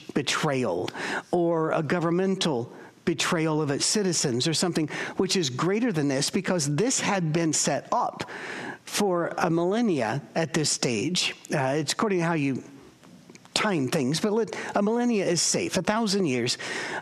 betrayal or a governmental betrayal of its citizens or something which is greater than this because this had been set up for a millennia at this stage. Uh, it's according to how you time things, but let, a millennia is safe. A thousand years